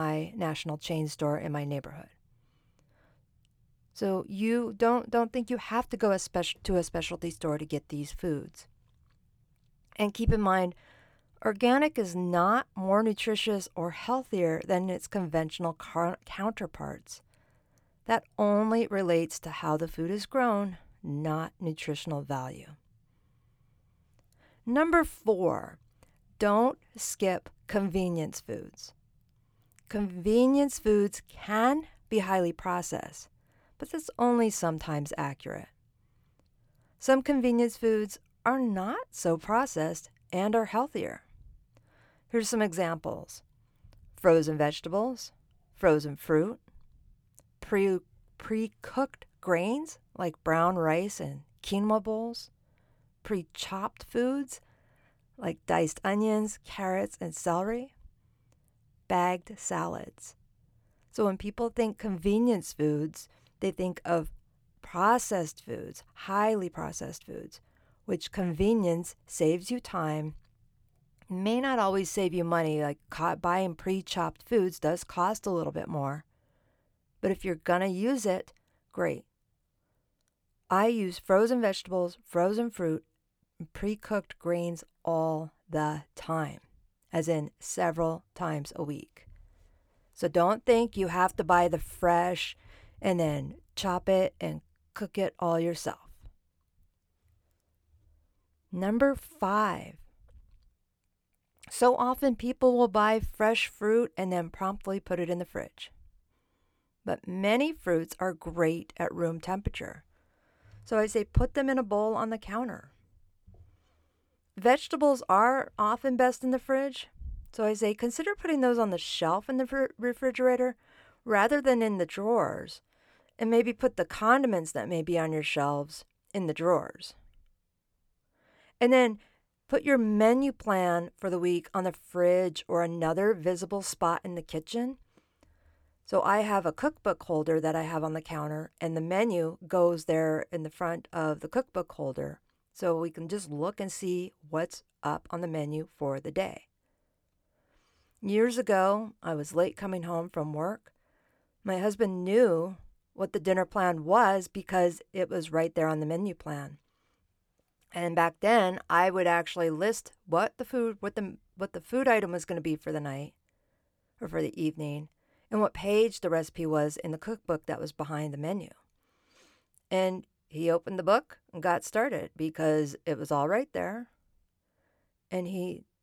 national chain store in my neighborhood. So you don't don't think you have to go a speci- to a specialty store to get these foods. And keep in mind, organic is not more nutritious or healthier than its conventional cu- counterparts. That only relates to how the food is grown, not nutritional value. Number four. Don't skip convenience foods. Convenience foods can be highly processed, but that's only sometimes accurate. Some convenience foods are not so processed and are healthier. Here's some examples frozen vegetables, frozen fruit, pre cooked grains like brown rice and quinoa bowls, pre chopped foods like diced onions, carrots and celery, bagged salads. So when people think convenience foods, they think of processed foods, highly processed foods, which convenience saves you time. May not always save you money, like buying pre-chopped foods does cost a little bit more. But if you're going to use it, great. I use frozen vegetables, frozen fruit Pre cooked grains all the time, as in several times a week. So don't think you have to buy the fresh and then chop it and cook it all yourself. Number five. So often people will buy fresh fruit and then promptly put it in the fridge. But many fruits are great at room temperature. So I say put them in a bowl on the counter. Vegetables are often best in the fridge. So I say consider putting those on the shelf in the refrigerator rather than in the drawers. And maybe put the condiments that may be on your shelves in the drawers. And then put your menu plan for the week on the fridge or another visible spot in the kitchen. So I have a cookbook holder that I have on the counter, and the menu goes there in the front of the cookbook holder so we can just look and see what's up on the menu for the day years ago i was late coming home from work my husband knew what the dinner plan was because it was right there on the menu plan and back then i would actually list what the food what the what the food item was going to be for the night or for the evening and what page the recipe was in the cookbook that was behind the menu and he opened the book and got started because it was all right there. And he